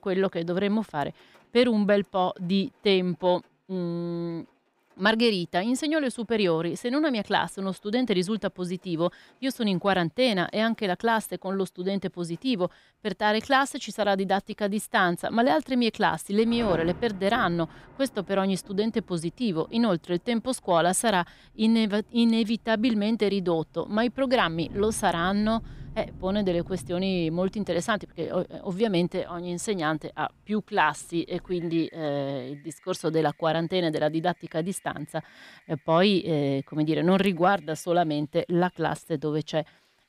quello che dovremmo fare per un bel po' di tempo. Mm. Margherita insegno le superiori se in una mia classe uno studente risulta positivo io sono in quarantena e anche la classe con lo studente positivo per tale classe ci sarà didattica a distanza ma le altre mie classi le mie ore le perderanno questo per ogni studente positivo inoltre il tempo scuola sarà inevitabilmente ridotto ma i programmi lo saranno? Eh, pone delle questioni molto interessanti perché ov- ovviamente ogni insegnante ha più classi e quindi eh, il discorso della quarantena e della didattica a distanza eh, poi, eh, come dire, non riguarda solamente la classe dove c'è.